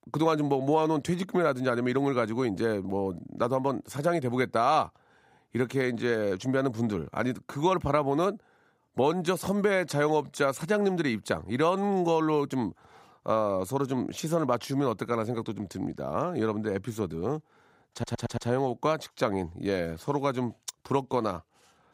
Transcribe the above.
그동안 좀뭐 모아놓은 퇴직금이라든지 아니면 이런 걸 가지고 이제 뭐 나도 한번 사장이 돼보겠다 이렇게 이제 준비하는 분들 아니 그걸 바라보는 먼저 선배 자영업자 사장님들의 입장 이런 걸로 좀어 서로 좀 시선을 맞추면 어떨까라는 생각도 좀 듭니다 여러분들 에피소드. 자영업과 직장인 예 서로가 좀 부럽거나